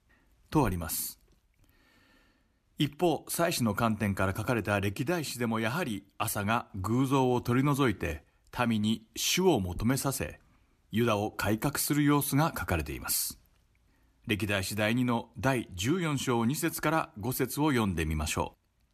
、とあります。一方、祭祀の観点から書かれた歴代史でもやはりアサが偶像を取り除いて、民に主を求めさせ、ユダを改革する様子が書かれています。歴代史第2の第14章2節から5節を読んでみましょう